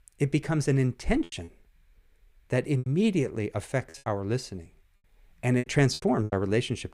it becomes an intention that immediately affects our listening, and it transforms our relationship